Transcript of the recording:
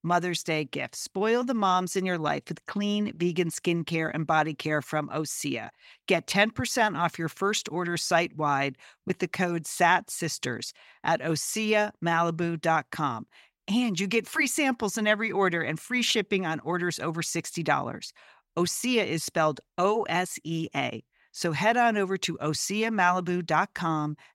mother's day gift spoil the moms in your life with clean vegan skincare and body care from Osea. get 10% off your first order site wide with the code sat sisters at oseamalibu.com and you get free samples in every order and free shipping on orders over $60 osea is spelled o-s-e-a so head on over to OseaMalibu.com